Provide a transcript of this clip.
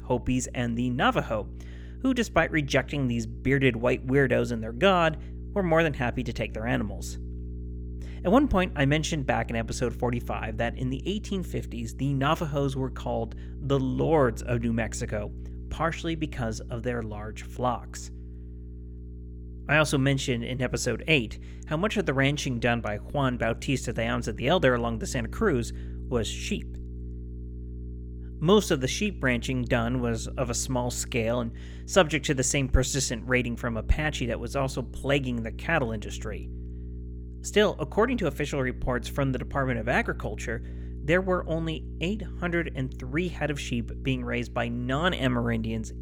hopis and the navajo who despite rejecting these bearded white weirdos and their god were more than happy to take their animals at one point i mentioned back in episode 45 that in the 1850s the navajos were called the lords of new mexico partially because of their large flocks i also mentioned in episode 8 how much of the ranching done by juan bautista de anza the elder along the santa cruz was sheep most of the sheep ranching done was of a small scale and subject to the same persistent raiding from Apache that was also plaguing the cattle industry. Still, according to official reports from the Department of Agriculture, there were only 803 head of sheep being raised by non Amerindians